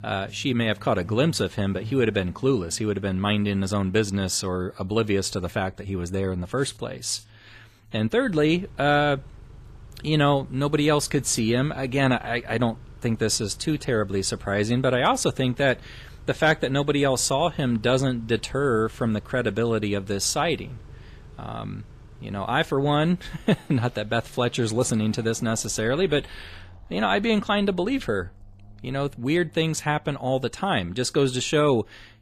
uh, she may have caught a glimpse of him, but he would have been clueless. He would have been minding his own business or oblivious to the fact that he was there in the first place. And thirdly, uh, you know, nobody else could see him. Again, I, I don't. Think this is too terribly surprising, but I also think that the fact that nobody else saw him doesn't deter from the credibility of this sighting. Um, You know, I, for one, not that Beth Fletcher's listening to this necessarily, but, you know, I'd be inclined to believe her. You know, weird things happen all the time. Just goes to show,